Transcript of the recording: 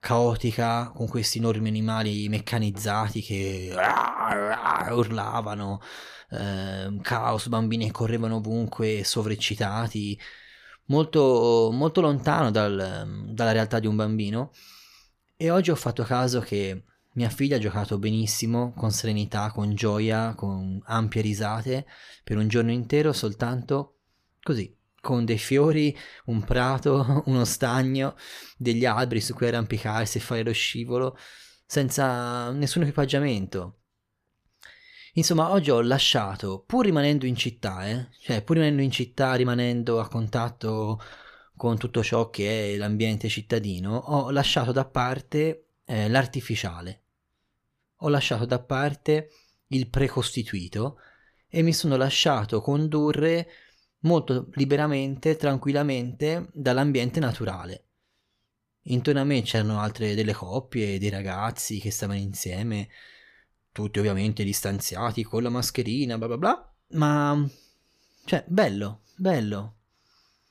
Caotica, con questi enormi animali meccanizzati che urlavano, eh, caos, bambini che correvano ovunque, sovrecitati, molto, molto lontano dal, dalla realtà di un bambino. E oggi ho fatto caso che mia figlia ha giocato benissimo, con serenità, con gioia, con ampie risate, per un giorno intero, soltanto così. Con dei fiori, un prato, uno stagno, degli alberi su cui arrampicarsi e fare lo scivolo, senza nessun equipaggiamento. Insomma, oggi ho lasciato, pur rimanendo in città, eh, cioè pur rimanendo in città, rimanendo a contatto con tutto ciò che è l'ambiente cittadino, ho lasciato da parte eh, l'artificiale. Ho lasciato da parte il precostituito e mi sono lasciato condurre. Molto liberamente, tranquillamente, dall'ambiente naturale. Intorno a me c'erano altre delle coppie, dei ragazzi che stavano insieme, tutti ovviamente distanziati con la mascherina, bla bla bla. Ma... cioè, bello, bello,